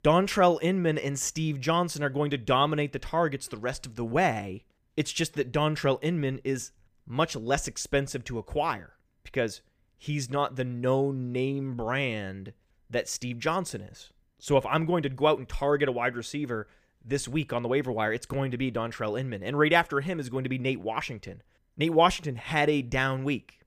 Dontrell Inman and Steve Johnson are going to dominate the targets the rest of the way. It's just that Dontrell Inman is much less expensive to acquire because he's not the known name brand that Steve Johnson is. So, if I'm going to go out and target a wide receiver, this week on the waiver wire, it's going to be Dontrell Inman, and right after him is going to be Nate Washington. Nate Washington had a down week.